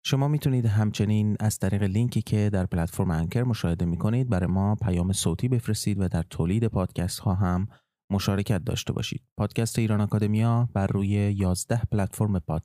شما میتونید همچنین از طریق لینکی که در پلتفرم انکر مشاهده میکنید برای ما پیام صوتی بفرستید و در تولید پادکست ها هم مشارکت داشته باشید. پادکست ایران اکادمیا بر روی 11 پلتفرم